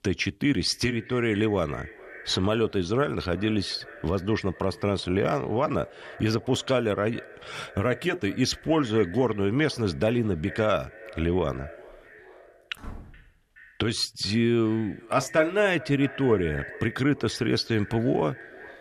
Т-4 с территории Ливана. Самолеты Израиля находились в воздушном пространстве Ливана и запускали ракеты, используя горную местность долины Бикаа Ливана. То есть э, остальная территория прикрыта средствами ПВО,